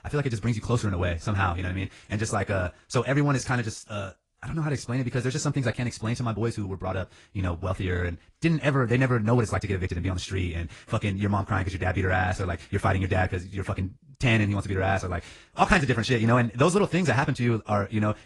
I feel like it just brings you closer in a way somehow you know what I mean and just like uh so everyone is kind of just uh I don't know how to explain it because there's just some things I can't explain to my boys who were brought up you know wealthier and didn't ever they never know what it's like to get evicted and be on the street and fucking your mom crying because your dad beat her ass or like you're fighting your dad because you're fucking 10 and he wants to beat her ass or like all kinds of different shit you know and those little things that happen to you are you know